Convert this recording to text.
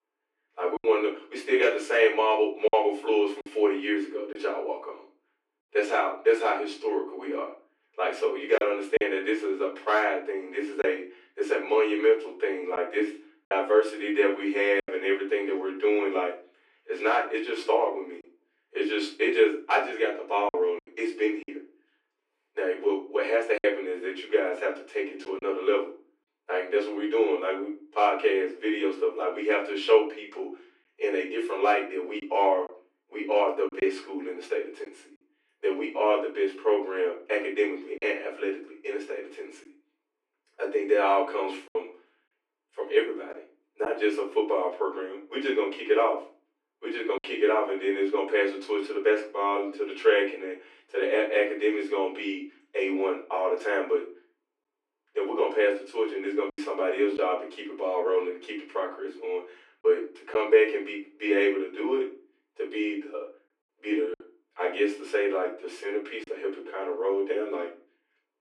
Like we want to, we still got the same marble, marble floors from 40 years ago that y'all walk on. That's how, that's how historical we are. Like, so you got to understand that this is a pride thing. This is a, it's a monumental thing. Like this diversity that we have and everything that we're doing, like, it's not, it just started with me. It's just, it just, I just got the ball rolling. It's been here. Now, what, what has to happen is that you guys have to take it to another level. Like, that's what we're doing. Like, we podcast, video stuff. Like, we have to show people in a different light that we are, we are the best school in the state of Tennessee. That we are the best program academically and athletically in the state of Tennessee. I think that all comes from, from everybody. Not just a football program. We're just going to kick it off. We're just gonna kick it off, and then it's gonna pass the torch to the basketball, and to the track, and then to the a- academics. Gonna be a one all the time, but then we're gonna pass the torch, and it's gonna be somebody else's job to keep the ball rolling, to keep the progress going. But to come back and be be able to do it, to be the be the, I guess to say like the centerpiece, to help it kind of roll down. Like,